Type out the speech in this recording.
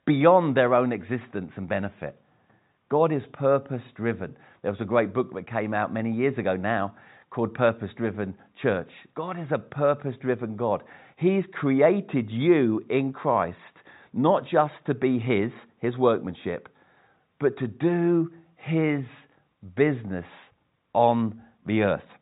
beyond their own existence and benefit. god is purpose-driven. there was a great book that came out many years ago now called purpose-driven church. god is a purpose-driven god. he's created you in christ not just to be his, his workmanship, but to do his business on the earth.